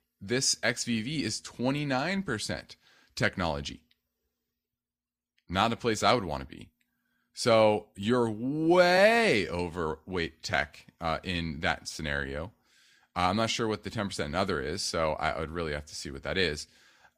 this xvv is 29% technology not a place i would want to be so you're way overweight tech uh, in that scenario I'm not sure what the 10 percent another is, so I would really have to see what that is. Uh,